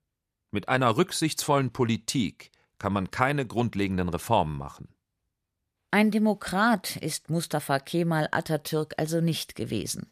Mit einer rücksichtsvollen Politik kann man keine grundlegenden Reformen machen. Ein Demokrat ist Mustafa Kemal Atatürk also nicht gewesen.